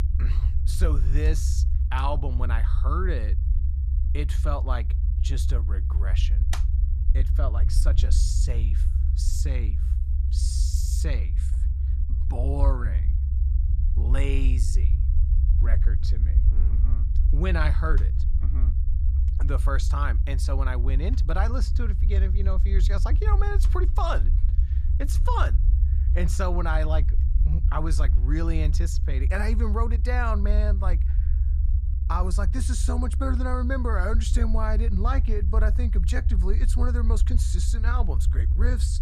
So, this album, when I heard it, it felt like just a regression. It felt like such a safe, safe, safe, boring, lazy record to me mm-hmm. when I heard it mm-hmm. the first time. And so, when I went into but I listened to it again, if you know, a few years ago, I was like, you know, man, it's pretty fun. It's fun. And so, when I like, I was like really anticipating and I even wrote it down, man. Like I was like, this is so much better than I remember. I understand why I didn't like it, but I think objectively it's one of their most consistent albums. Great riffs,